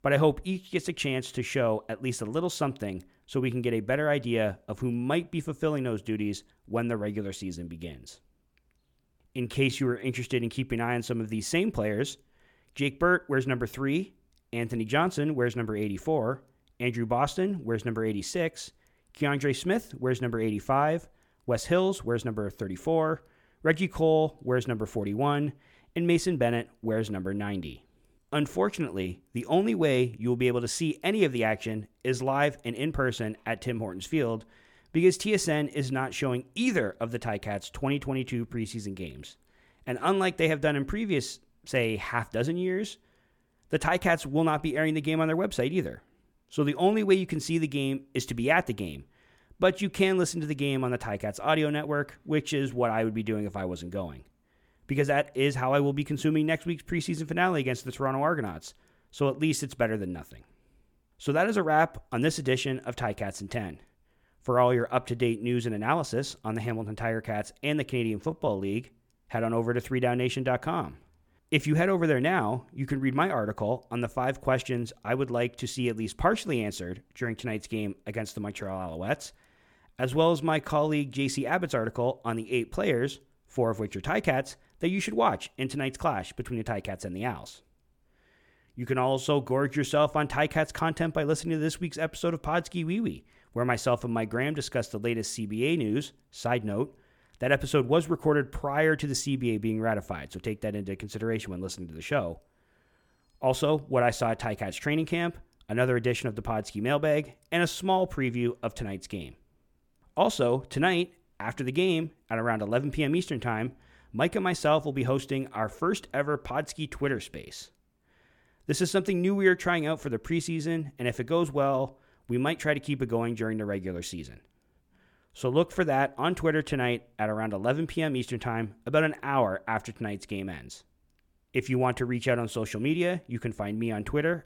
but I hope each gets a chance to show at least a little something so we can get a better idea of who might be fulfilling those duties when the regular season begins. In case you were interested in keeping an eye on some of these same players, Jake Burt wears number three, Anthony Johnson wears number 84, Andrew Boston wears number 86, Keandre Smith wears number 85, Wes Hills wears number 34, Reggie Cole wears number 41, and Mason Bennett wears number 90. Unfortunately, the only way you will be able to see any of the action is live and in person at Tim Hortons Field. Because TSN is not showing either of the Ticats 2022 preseason games. And unlike they have done in previous, say, half dozen years, the Ticats will not be airing the game on their website either. So the only way you can see the game is to be at the game. But you can listen to the game on the Ticats audio network, which is what I would be doing if I wasn't going. Because that is how I will be consuming next week's preseason finale against the Toronto Argonauts. So at least it's better than nothing. So that is a wrap on this edition of Ticats in 10. For all your up to date news and analysis on the Hamilton Tiger Cats and the Canadian Football League, head on over to 3downnation.com. If you head over there now, you can read my article on the five questions I would like to see at least partially answered during tonight's game against the Montreal Alouettes, as well as my colleague J.C. Abbott's article on the eight players, four of which are Ticats, that you should watch in tonight's clash between the Ticats and the Owls. You can also gorge yourself on Ticats content by listening to this week's episode of PodSki Wee, Wee, where myself and Mike Graham discuss the latest CBA news. Side note, that episode was recorded prior to the CBA being ratified, so take that into consideration when listening to the show. Also, what I saw at Ticats training camp, another edition of the PodSki mailbag, and a small preview of tonight's game. Also, tonight, after the game, at around 11 p.m. Eastern Time, Mike and myself will be hosting our first ever PodSki Twitter Space this is something new we are trying out for the preseason and if it goes well we might try to keep it going during the regular season so look for that on twitter tonight at around 11 p.m eastern time about an hour after tonight's game ends if you want to reach out on social media you can find me on twitter